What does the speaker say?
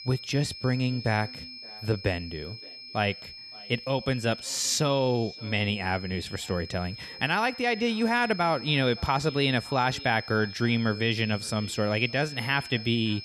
with just bringing back the bendu like it opens up so many avenues for storytelling and i like the idea you had about you know it possibly in a flashback or a dream or vision of some sort like it doesn't have to be